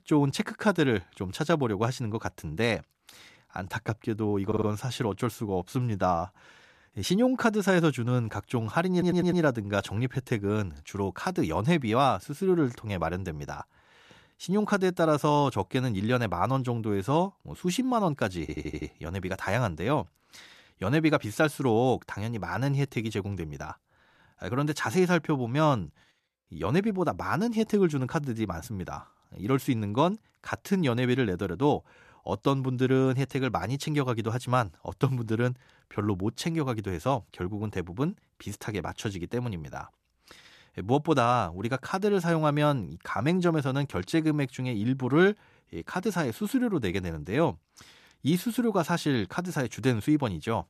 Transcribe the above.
좋은 체크카드를 좀 찾아보려고 하시는 것 같은데 안타깝게도 이건 사실 어쩔 수가 없습니다. 신용카드사에서 주는 각종 할인이라든가 적립 혜택은 주로 카드 연회비와 수수료를 통해 마련됩니다. 신용카드에 따라서 적게는 1년에 만원 정도에서 수십만 원까지 연회비가 다양한데요. 연회비가 비쌀수록 당연히 많은 혜택이 제공됩니다. 그런데 자세히 살펴보면 연회비보다 많은 혜택을 주는 카드들이 많습니다. 이럴 수 있는 건 같은 연회비를 내더라도 어떤 분들은 혜택을 많이 챙겨가기도 하지만 어떤 분들은 별로 못 챙겨가기도 해서 결국은 대부분 비슷하게 맞춰지기 때문입니다. 무엇보다 우리가 카드를 사용하면 가맹점에서는 결제금액 중에 일부를 카드사의 수수료로 내게 되는데요. 이 수수료가 사실 카드사의 주된 수입원이죠.